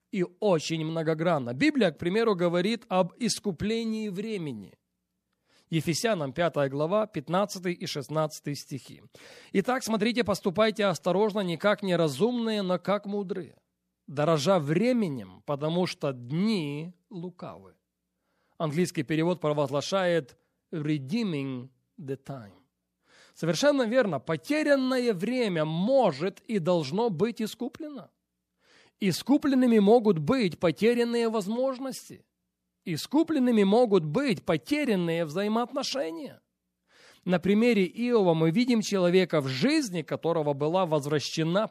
и очень многогранно. Библия, к примеру, говорит об искуплении времени. Ефесянам 5 глава 15 и 16 стихи. Итак, смотрите, поступайте осторожно, никак не неразумные, но как мудрые дорожа временем, потому что дни лукавы. Английский перевод провозглашает redeeming the time. Совершенно верно, потерянное время может и должно быть искуплено. Искупленными могут быть потерянные возможности. Искупленными могут быть потерянные взаимоотношения. На примере Иова мы видим человека, в жизни которого была возвращена